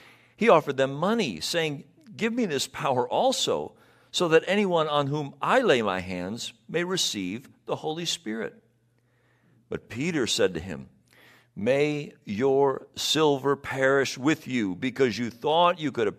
he offered them money, saying, Give me this power also, so that anyone on whom I lay my hands may receive the Holy Spirit. But Peter said to him, May your silver perish with you, because you thought you could